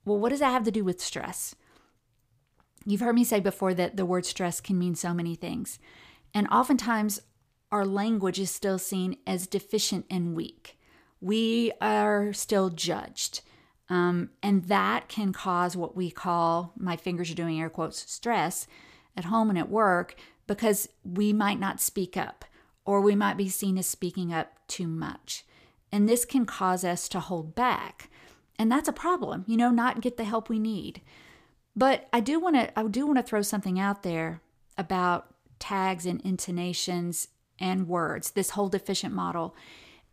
Well, what does that have to do with stress? You've heard me say before that the word stress can mean so many things. And oftentimes, our language is still seen as deficient and weak, we are still judged. Um, and that can cause what we call my fingers are doing air quotes stress at home and at work because we might not speak up or we might be seen as speaking up too much and this can cause us to hold back and that's a problem you know not get the help we need but i do want to i do want to throw something out there about tags and intonations and words this whole deficient model